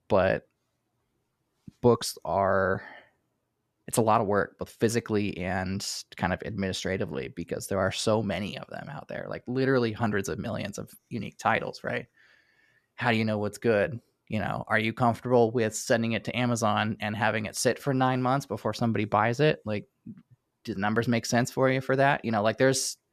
but. Books are it's a lot of work, both physically and kind of administratively, because there are so many of them out there, like literally hundreds of millions of unique titles, right? How do you know what's good? You know are you comfortable with sending it to Amazon and having it sit for nine months before somebody buys it like do the numbers make sense for you for that? you know like there's